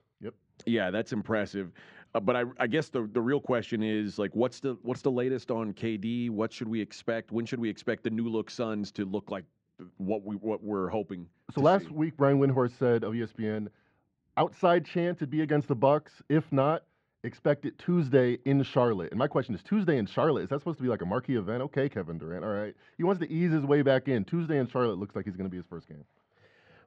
Yep. Yeah, that's impressive. Uh, but I, I guess the, the real question is, like, what's the what's the latest on KD? What should we expect? When should we expect the new look Suns to look like? What we what we're hoping. So to last see. week, Brian Windhorst said of ESPN, "Outside chance it'd be against the Bucks. If not, expect it Tuesday in Charlotte." And my question is, Tuesday in Charlotte is that supposed to be like a marquee event? Okay, Kevin Durant. All right, he wants to ease his way back in. Tuesday in Charlotte looks like he's going to be his first game.